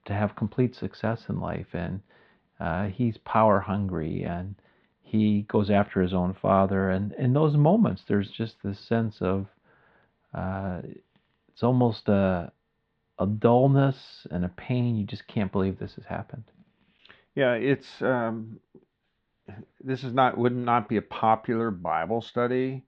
to have complete success in life, and uh, he's power hungry, and he goes after his own father. and In those moments, there's just this sense of uh, it's almost a a dullness and a pain. You just can't believe this has happened. Yeah, it's um, this is not would not be a popular Bible study,